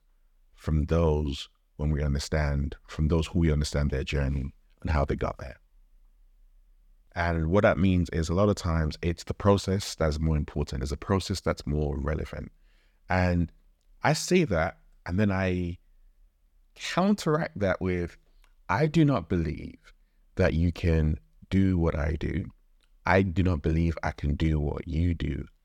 from those when we understand, from those who we understand their journey and how they got there. and what that means is a lot of times it's the process that's more important, it's a process that's more relevant. and i say that and then i counteract that with i do not believe that you can do what i do. I do not believe I can do what you do.